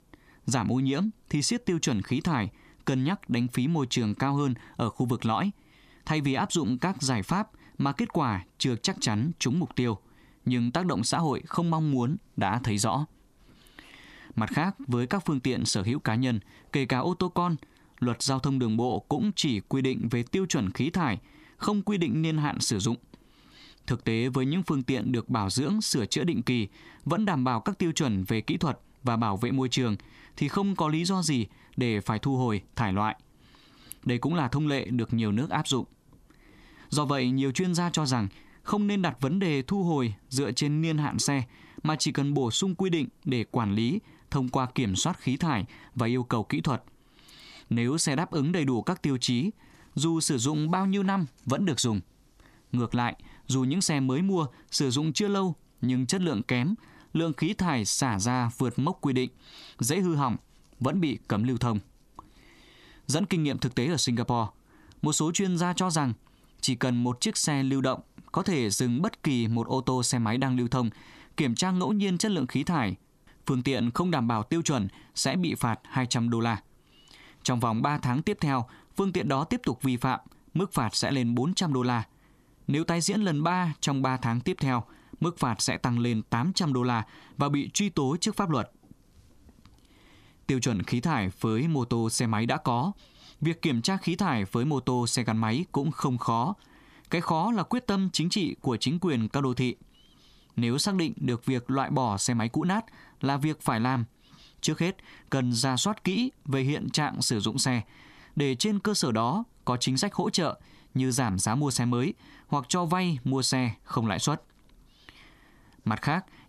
Giảm ô nhiễm thì siết tiêu chuẩn khí thải, cân nhắc đánh phí môi trường cao hơn ở khu vực lõi, thay vì áp dụng các giải pháp mà kết quả chưa chắc chắn chúng mục tiêu, nhưng tác động xã hội không mong muốn đã thấy rõ. Mặt khác, với các phương tiện sở hữu cá nhân, kể cả ô tô con, luật giao thông đường bộ cũng chỉ quy định về tiêu chuẩn khí thải, không quy định niên hạn sử dụng. Thực tế với những phương tiện được bảo dưỡng, sửa chữa định kỳ vẫn đảm bảo các tiêu chuẩn về kỹ thuật và bảo vệ môi trường thì không có lý do gì để phải thu hồi, thải loại. Đây cũng là thông lệ được nhiều nước áp dụng. Do vậy, nhiều chuyên gia cho rằng không nên đặt vấn đề thu hồi dựa trên niên hạn xe mà chỉ cần bổ sung quy định để quản lý thông qua kiểm soát khí thải và yêu cầu kỹ thuật. Nếu xe đáp ứng đầy đủ các tiêu chí, dù sử dụng bao nhiêu năm vẫn được dùng. Ngược lại, dù những xe mới mua sử dụng chưa lâu nhưng chất lượng kém, lượng khí thải xả ra vượt mốc quy định dễ hư hỏng, vẫn bị cấm lưu thông. Dẫn kinh nghiệm thực tế ở Singapore, một số chuyên gia cho rằng chỉ cần một chiếc xe lưu động có thể dừng bất kỳ một ô tô xe máy đang lưu thông, kiểm tra ngẫu nhiên chất lượng khí thải, phương tiện không đảm bảo tiêu chuẩn sẽ bị phạt 200 đô la. Trong vòng 3 tháng tiếp theo, phương tiện đó tiếp tục vi phạm, mức phạt sẽ lên 400 đô la. Nếu tái diễn lần 3 trong 3 tháng tiếp theo, mức phạt sẽ tăng lên 800 đô la và bị truy tố trước pháp luật tiêu chuẩn khí thải với mô tô xe máy đã có. Việc kiểm tra khí thải với mô tô xe gắn máy cũng không khó. Cái khó là quyết tâm chính trị của chính quyền các đô thị. Nếu xác định được việc loại bỏ xe máy cũ nát là việc phải làm, trước hết cần ra soát kỹ về hiện trạng sử dụng xe, để trên cơ sở đó có chính sách hỗ trợ như giảm giá mua xe mới hoặc cho vay mua xe không lãi suất. Mặt khác,